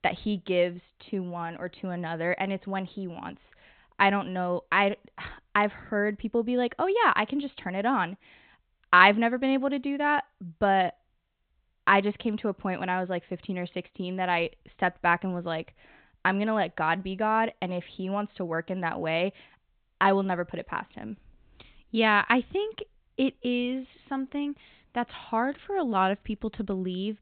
that He gives to one or to another, and it's when He wants. I don't know. I I've heard people be like, "Oh yeah, I can just turn it on." I've never been able to do that, but I just came to a point when I was like 15 or 16 that I stepped back and was like. I'm going to let God be God. And if he wants to work in that way, I will never put it past him. Yeah, I think it is something that's hard for a lot of people to believe